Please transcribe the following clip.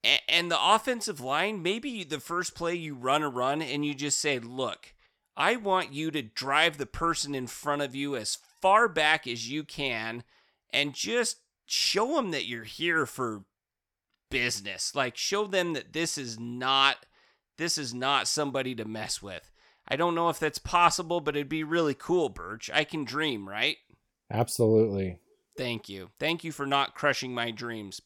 A- and the offensive line, maybe the first play you run a run and you just say, "Look, I want you to drive the person in front of you as far back as you can and just show them that you're here for business. Like show them that this is not this is not somebody to mess with." I don't know if that's possible, but it'd be really cool, Birch. I can dream, right? absolutely thank you thank you for not crushing my dreams